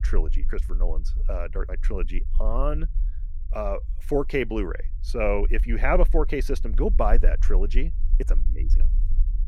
trilogy, Christopher Nolan's uh Dark Knight trilogy on uh 4K Blu-ray. So if you have a 4K system, go buy that trilogy. It's amazing.